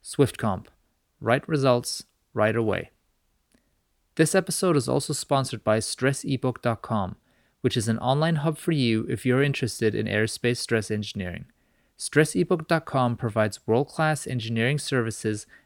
SwiftComp. Write results right away. This episode is also sponsored by Stressebook.com, which is an online hub for you if you're interested in aerospace stress engineering. Stressebook.com provides world-class engineering services